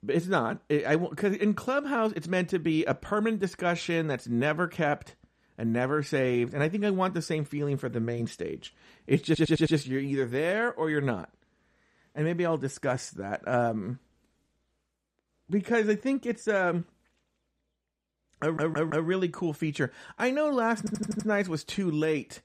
it's not. I because I in clubhouse, it's meant to be a permanent discussion that's never kept and never saved. And I think I want the same feeling for the main stage. It's just you're either there or you're not. And maybe I'll discuss that um, because I think it's a, a really cool feature. I know last night was too late